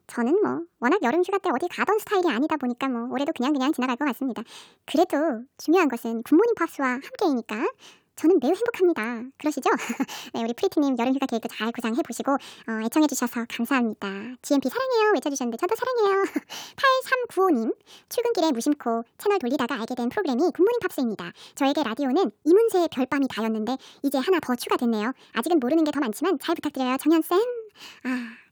저는 뭐, 워낙 여름 휴가 때 어디 가던 스타일이 아니다 보니까 뭐, 올해도 그냥 그냥 지나갈 것 같습니다. 그래도 중요한 것은 굿모닝 팝스와 함께이니까, 저는 매우 행복합니다. 그러시죠? 네, 우리 프리티님 여름 휴가 계획도 잘 구상해 보시고, 어, 애청해 주셔서 감사합니다. GMP 사랑해요. 외쳐주셨는데, 저도 사랑해요. 8395님, 출근길에 무심코 채널 돌리다가 알게 된 프로그램이 굿모닝 팝스입니다. 저에게 라디오는 이문세의 별밤이 다였는데, 이제 하나 더 추가됐네요. 아직은 모르는 게더 많지만, 잘 부탁드려요. 정현쌤. 아,